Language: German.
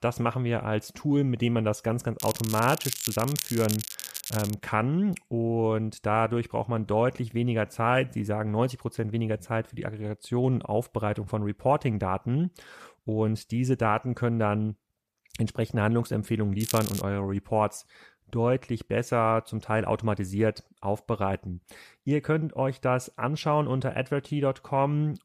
das machen wir als Tool, mit dem man das ganz, ganz automatisch zusammenführen ähm, kann und dadurch braucht man deutlich weniger Zeit, sie sagen 90% Prozent weniger Zeit für die Aggregation, und Aufbereitung von Reporting-Daten und diese Daten können dann entsprechende Handlungsempfehlungen liefern und eure Reports deutlich besser zum Teil automatisiert aufbereiten. Ihr könnt euch das anschauen unter adverty.com